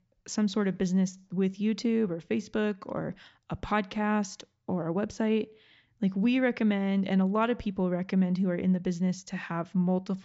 some sort of business with YouTube or Facebook or a podcast or a website, like we recommend, and a lot of people recommend who are in the business to have